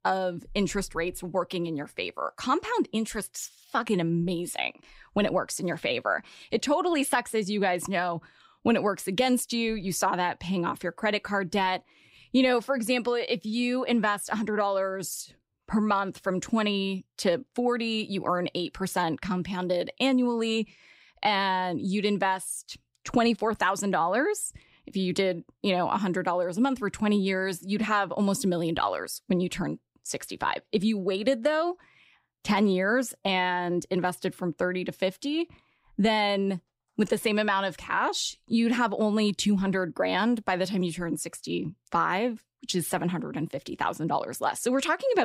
of interest rates working in your favor. Compound interest is fucking amazing when it works in your favor. It totally sucks, as you guys know, when it works against you. You saw that paying off your credit card debt. You know, for example, if you invest $100 per month from 20 to 40, you earn 8% compounded annually, and you'd invest $24,000. If you did, you know, $100 a month for 20 years, you'd have almost a million dollars when you turn 65. If you waited, though, 10 years and invested from 30 to 50, then with the same amount of cash, you'd have only two hundred grand by the time you turn sixty-five, which is seven hundred and fifty thousand dollars less. So we're talking